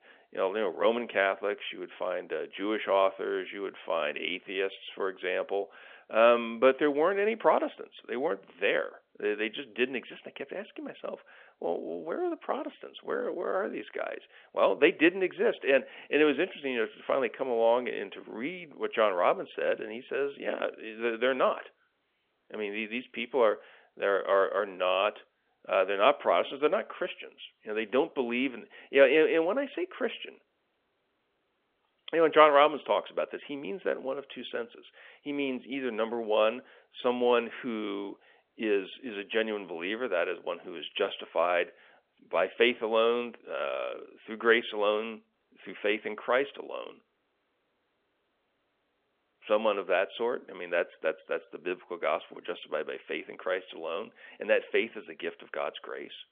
you know you know Roman Catholics you would find uh, Jewish authors, you would find atheists for example um, but there weren't any Protestants they weren't there they they just didn't exist. And I kept asking myself, well where are the protestants where Where are these guys? Well they didn't exist and and it was interesting you know, to finally come along and to read what John Robin said, and he says yeah they're not i mean these people are they're, are, are not uh, they're not Protestants. They're not Christians. You know, they don't believe in, you know, and, and when I say Christian, you know, when John Robbins talks about this, he means that in one of two senses. He means either, number one, someone who is is a genuine believer, that is one who is justified by faith alone, uh, through grace alone, through faith in Christ alone someone of that sort. I mean that's, that's that's the biblical gospel justified by faith in Christ alone and that faith is a gift of God's grace